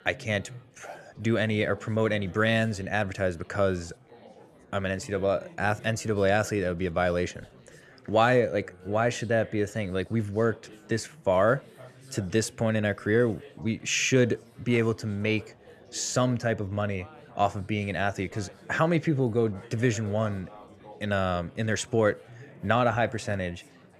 i can't do any or promote any brands and advertise because i'm an ncaa athlete that would be a violation why like why should that be a thing like we've worked this far to this point in our career we should be able to make some type of money off of being an athlete cuz how many people go division 1 in um in their sport not a high percentage